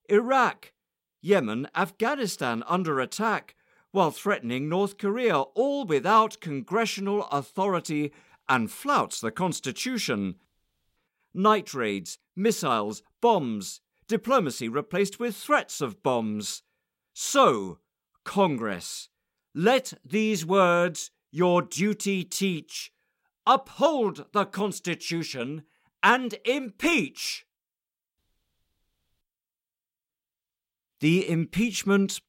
Iraq, Yemen, Afghanistan under attack, while threatening North Korea, all without congressional authority and flouts the Constitution. Night raids, missiles, bombs, diplomacy replaced with threats of bombs. So, Congress, let these words your duty teach. Uphold the Constitution and impeach! The Impeachment